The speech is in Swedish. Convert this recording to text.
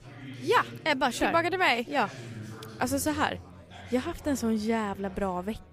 Ja! bara kör. Tillbaka till mig. Ja. Alltså så här, jag har haft en sån jävla bra